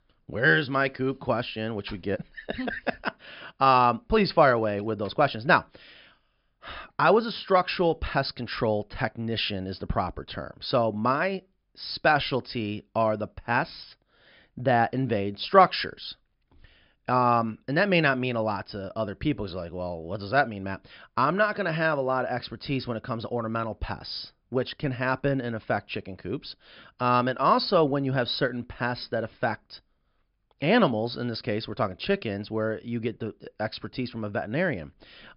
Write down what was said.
Where's my coop? Question, which we get. um, please fire away with those questions. Now, I was a structural pest control technician; is the proper term. So my specialty are the pests that invade structures, um, and that may not mean a lot to other people. Because, like, well, what does that mean, Matt? I'm not going to have a lot of expertise when it comes to ornamental pests, which can happen and affect chicken coops, um, and also when you have certain pests that affect. Animals, in this case, we're talking chickens, where you get the expertise from a veterinarian. Uh,